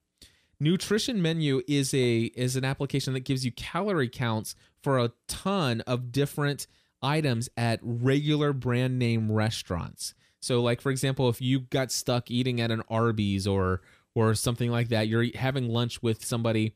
Nutrition menu is a is an application that gives you calorie counts for a ton of different items at regular brand name restaurants. So like for example, if you got stuck eating at an Arby's or or something like that, you're having lunch with somebody